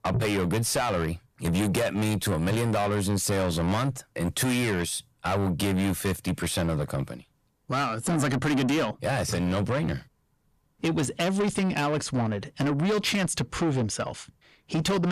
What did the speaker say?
I'll pay you a good salary. If you get me to a million dollars in sales a month in two years, I will give you 50% of the company. Wow, that sounds like a pretty good deal. Yeah, it's a no brainer. It was everything Alex wanted and a real chance to prove himself. He told the